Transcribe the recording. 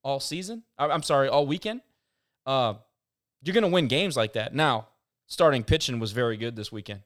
all season i'm sorry all weekend uh, you're gonna win games like that now starting pitching was very good this weekend